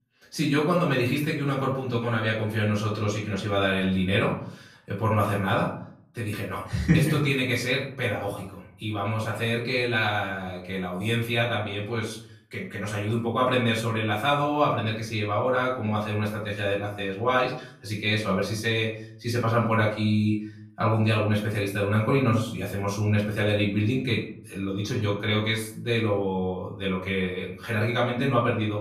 Sí, yo cuando me dijiste que unancor.com había confiado en nosotros y que nos iba a dar el dinero por no hacer nada, te dije no, esto tiene que ser pedagógico. Y vamos a hacer que la, que la audiencia también, pues, que, que nos ayude un poco a aprender sobre el azado, a aprender qué se lleva ahora, cómo hacer una estrategia de enlaces wise Así que eso, a ver si se. si se pasan por aquí algún día algún especialista de un Anchor y, nos, y hacemos un especial de inbuilding Building que, lo dicho, yo creo que es de lo, de lo que jerárquicamente no ha perdido,